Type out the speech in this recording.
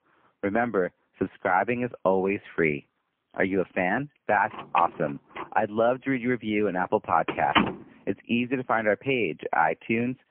Remember, subscribing is always free. Are you a fan? That's awesome. I'd love to read your review on Apple Podcasts. It's easy to find our page,